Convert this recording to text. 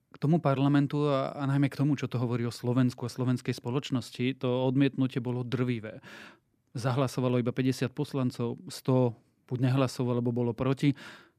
k tomu parlamentu a, a najmä k tomu, čo to hovorí o Slovensku a slovenskej spoločnosti. To odmietnutie bolo drvivé. Zahlasovalo iba 50 poslancov, 100 buď nehlasoval, lebo bolo proti.